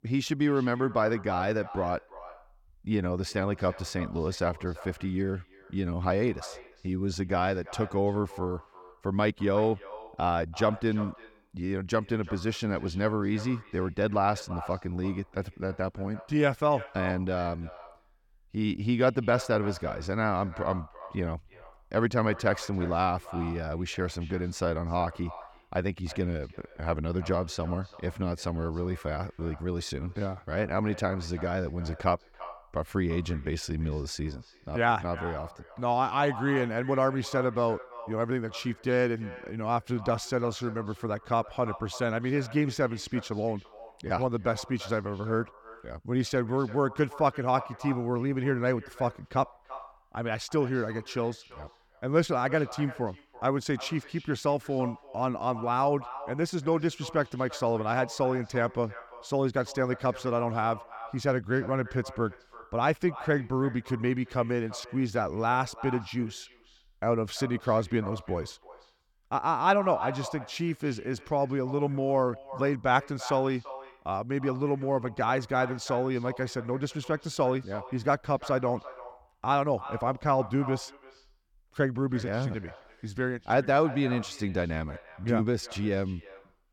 he should be remembered by the guy that brought you know the Stanley Cup to St. Louis after a 50-year you know hiatus. He was the guy that took over for for Mike Yo, uh jumped in. You know, jumped in a position that was never easy. They were dead last in the fucking league at that, at that point. DFL, and um, he he got the best out of his guys. And I, I'm I'm you know, every time I text him, we laugh, we uh, we share some good insight on hockey. I think he's gonna have another job somewhere, if not somewhere really fast, like really, really soon. Yeah. Right. How many times is a guy that wins a cup a free agent, basically the middle of the season? Not, yeah. Not very often. No, I, I agree. And and what Army said about. You know everything that Chief did, and you know after the dust settles, you remember for that cup 100%. I mean his game seven speech alone, yeah. was one of the best speeches I've ever heard. Yeah. When he said we're, we're a good fucking hockey team and we're leaving here tonight with the fucking cup, I mean I still hear it. I get chills. Yeah. And listen, I got a team for him. I would say Chief, keep your cell phone on on loud. And this is no disrespect to Mike Sullivan. I had Sully in Tampa. Sully's got Stanley Cups that I don't have. He's had a great run in Pittsburgh, but I think Craig Berube could maybe come in and squeeze that last bit of juice. Out of Sidney Crosby and those boys, I I, I don't know. I just think Chief is, is probably a little more laid back than Sully, uh, maybe a little more of a guy's guy than Sully. And like I said, no disrespect to Sully, yeah, he's got cups. I don't, I don't know if I'm Kyle Dubas, Craig Ruby's interesting yeah. to me. He's very interesting. I, that would be an interesting dynamic. Dubas yeah. GM,